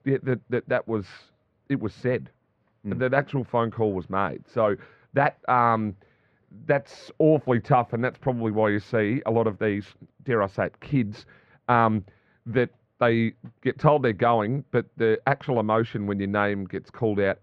that that, that, that was it was said, mm. that, that actual phone call was made. So that um, that's awfully tough, and that's probably why you see a lot of these dare I say it, kids um, that. They get told they're going, but the actual emotion when your name gets called out